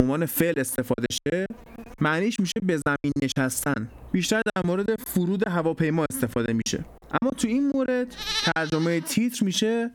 فعل استفاده شه معنیش میشه به زمین نشستن بیشتر در مورد فرود هواپیما استفاده میشه اما تو این مورد ترجمه تیتر میشه